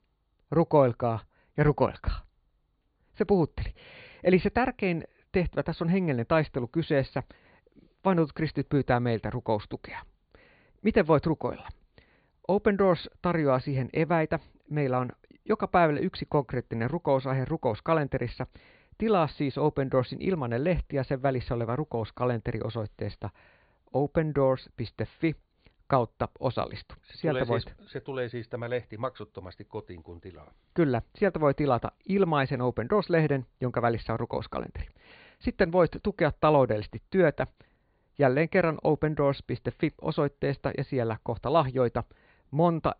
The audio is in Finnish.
rukoilkaa ja rukoilkaa. Se puhutteli. Eli se tärkein tehtävä tässä on hengellinen taistelu kyseessä. Vainotut kristit pyytää meiltä rukoustukea. Miten voit rukoilla? Open Doors tarjoaa siihen eväitä. Meillä on joka päivälle yksi konkreettinen rukousaihe rukouskalenterissa. Tilaa siis Open Doorsin ilmanen lehti ja sen välissä oleva rukouskalenteriosoitteesta opendoors.fi kautta osallistu. Se, sieltä tulee voit... siis, se tulee siis tämä lehti maksuttomasti kotiin, kun tilaa. Kyllä, sieltä voi tilata ilmaisen Open Doors-lehden, jonka välissä on rukouskalenteri. Sitten voit tukea taloudellisesti työtä. Jälleen kerran opendoors.fi-osoitteesta ja siellä kohta lahjoita. Monta